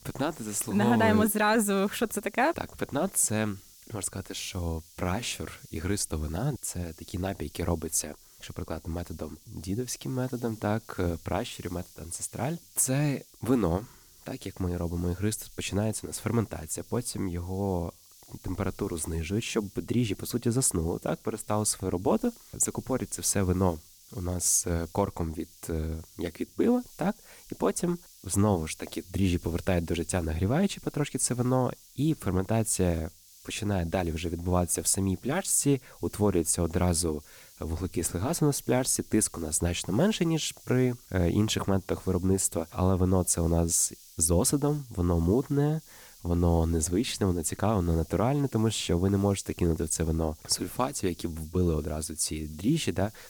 Питнати заслуговує. Нагадаємо зразу, що це таке. Так, пятнат, це. Можна сказати, що пращур і гристовина це такі напій, які робиться, якщо прикладно методом дідовським методом, так, пращурю, метод анцестраль це вино, так як ми робимо і гристов, Починається у нас ферментація, потім його температуру знижують, щоб дріжджі, по суті, заснули, так, перестало свою роботу, закупорюється все вино у нас корком від як від пива, так, і потім знову ж таки дріжджі повертають до життя, нагріваючи потрошки це вино, і ферментація. Починає далі вже відбуватися в самій пляшці, утворюється одразу вуглекислий газ у нас в пляшці, тиск у нас значно менше ніж при інших методах виробництва, але воно це у нас. З осадом, воно мутне, воно незвичне, воно цікаве, воно натуральне, тому що ви не можете кинути в це вино сульфатів, які б вбили одразу ці дріжджі, да,